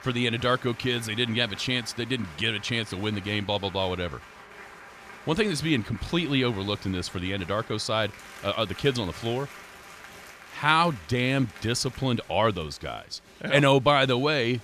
for the Anadarko kids. They didn't have a chance. They didn't get a chance to win the game. Blah blah blah. Whatever. One thing that's being completely overlooked in this for the Anadarko side uh, are the kids on the floor. How damn disciplined are those guys? Hell. And oh by the way,